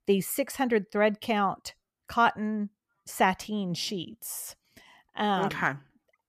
these 600 thread count cotton sateen sheets. Um,